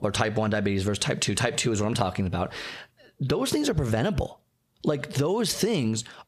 are type 1 diabetes versus type 2 type 2 is what i'm talking about those things are preventable like those things